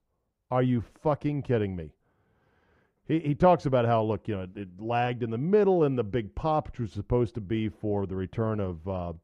Are you fucking kidding me? He, he talks about how look you know it, it lagged in the middle, and the big pop, which was supposed to be for the return of uh,